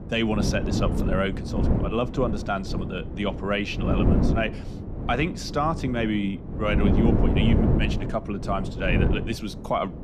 they want to set this up for their own consulting firm. I'd love to understand some of the the operational elements. And I I think starting maybe, Rowena, with your point. You have know, mentioned a couple of times today that look, this was quite a,